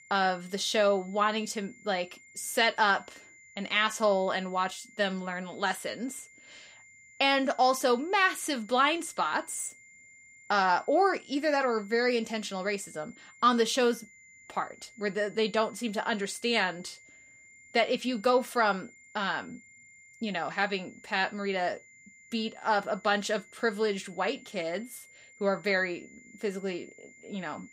of the show wanting to like set up an asshole and watch them learn lessons and also massive blind spots uh, or either that or very intentional racism on the show's part where the, they don't seem to understand that if you go from um, you know having Pat Marita beat up a bunch of privileged white kids who are very physically you know uh,